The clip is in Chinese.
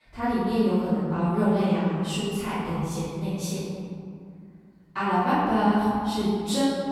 它里面有可能包肉类啊、蔬菜等咸的内馅。À la vapeur 是蒸